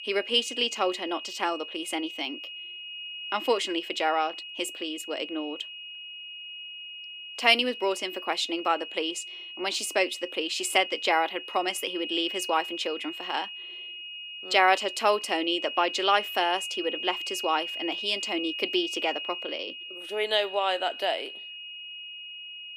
He repeatedly told her not to tell the police anything. Unfortunately for Gerard, his pleas were ignored. Tony was brought in for questioning by the police, and when she spoke to the police, she said that Gerard had promised that he would leave his wife and children for her. Mm. Gerard had told Tony that by July 1st he would have left his wife and that he and Tony could be together properly. Do we know why that date?